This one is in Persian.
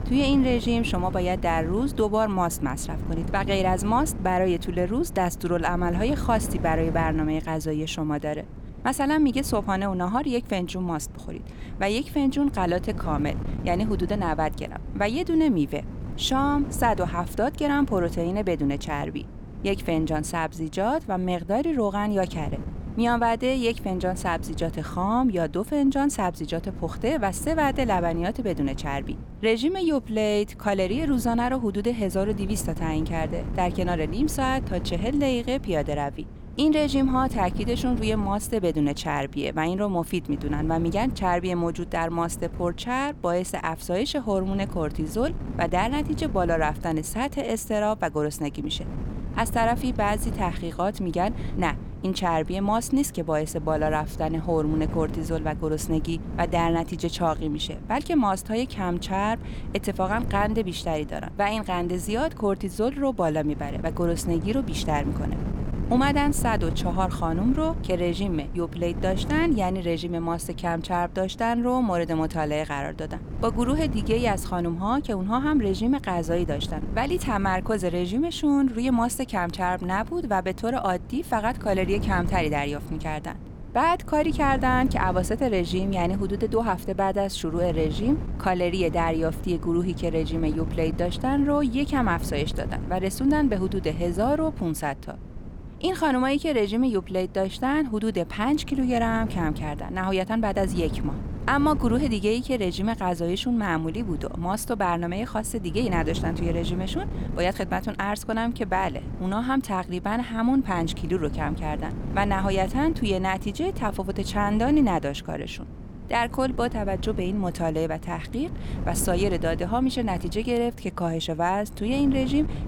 توی این رژیم شما باید در روز دوبار ماست مصرف کنید و غیر از ماست برای طول روز دستورالعملهای خاصی برای برنامه غذایی شما داره. مثلا میگه صبحانه و نهار یک فنجون ماست بخورید و یک فنجون غلات کامل یعنی حدود 90 گرم و یه دونه میوه شام 170 گرم پروتئین بدون چربی یک فنجان سبزیجات و مقداری روغن یا کره میان وعده یک فنجان سبزیجات خام یا دو فنجان سبزیجات پخته و سه وعده لبنیات بدون چربی رژیم یو کالری روزانه را رو حدود 1200 تا تعیین کرده در کنار نیم ساعت تا 40 دقیقه پیاده روی این رژیم ها تاکیدشون روی ماست بدون چربیه و این رو مفید میدونن و میگن چربی موجود در ماست پرچر باعث افزایش هورمون کورتیزول و در نتیجه بالا رفتن سطح استرا و گرسنگی میشه از طرفی بعضی تحقیقات میگن نه این چربی ماست نیست که باعث بالا رفتن هورمون کورتیزول و گرسنگی و در نتیجه چاقی میشه بلکه ماست های کم چرب اتفاقا قند بیشتری دارن و این قند زیاد کورتیزول رو بالا میبره و گرسنگی رو بیشتر میکنه اومدن 104 خانم رو که رژیم یوپلیت داشتن یعنی رژیم ماست کم چرب داشتن رو مورد مطالعه قرار دادن با گروه دیگه ای از خانم ها که اونها هم رژیم غذایی داشتن ولی تمرکز رژیمشون روی ماست کم چرب نبود و به طور عادی فقط کالری کمتری دریافت میکردند. بعد کاری کردند که عواسط رژیم یعنی حدود دو هفته بعد از شروع رژیم کالری دریافتی گروهی که رژیم یوپلیت داشتن رو یکم افزایش دادن و رسوندن به حدود 1500 تا این خانمایی که رژیم یوپلیت داشتن حدود 5 کیلوگرم کم کردن نهایتا بعد از یک ماه اما گروه دیگه ای که رژیم غذایشون معمولی بود و ماست و برنامه خاص دیگه ای نداشتن توی رژیمشون باید خدمتون ارز کنم که بله اونا هم تقریبا همون پنج کیلو رو کم کردن و نهایتا توی نتیجه تفاوت چندانی نداشت کارشون. در کل با توجه به این مطالعه و تحقیق و سایر داده ها میشه نتیجه گرفت که کاهش وزن توی این رژیم